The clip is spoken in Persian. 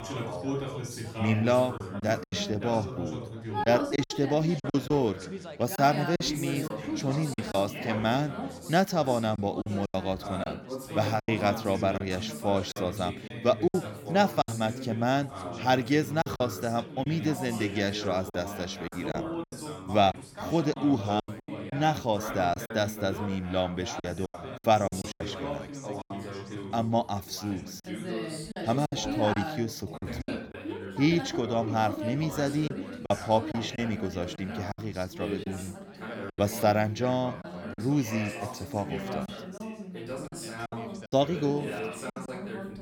میملا در اشتباه بود در اشتباهی بزرگ و سرنوشت نیز چونین میخواست که من نتوانم با او ملاقات کنم و حقیقت را برایش فاش سازم و او نفهمد که من هرگز نخواسته هم امید زندگیش را از دستش بگیرم و خود او هم نخواسته است دست از لام بشوید و فراموشش کند اما افسوس همش تاریکی و سکوت بود هیچ کدام حرف نمی زدیم و پا پیش نمی گذاشتیم که حقیقت را بگوییم و سرانجام روزی اتفاق افتاد ساقی